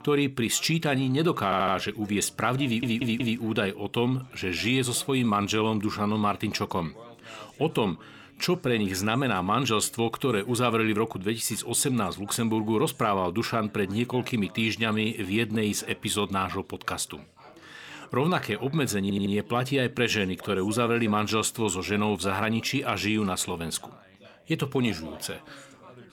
ktorý pri sčítaní nedokáže uviesť pravdivý údaj o tom, že žije so svojím manželom Dušanom Martinčokom. O tom, čo pre nich znamená manželstvo, ktoré uzavreli v roku 2018 v Luxemburgu, rozprával Dušan pred niekoľkými týždňami v jednej z epizód nášho podcastu. Rovnaké obmedzenie platí aj pre ženy, ktoré uzavreli manželstvo so ženou v zahraničí a žijú na Slovensku. Je to ponižujúce.